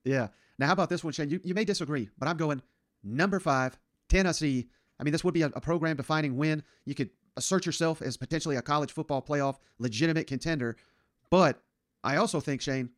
Yeah. Now how about this one, Shane? You you may disagree, but I'm going number five, Tennessee. I mean, this would be a, a program defining when you could assert yourself as potentially a college football playoff legitimate contender. But I also think, Shane,